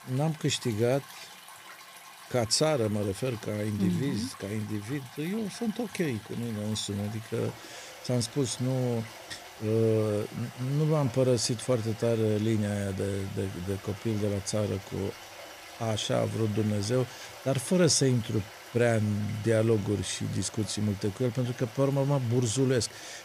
n-am câștigat ca țară, mă refer, ca individ, uh-huh. ca individ, eu sunt ok cu mine însumi, adică ți-am spus, nu nu m-am părăsit foarte tare linia aia de, de, de copil de la țară cu a, așa a vrut Dumnezeu, dar fără să intru prea în dialoguri și discuții multe cu el, pentru că, pe urmă, mă burzulesc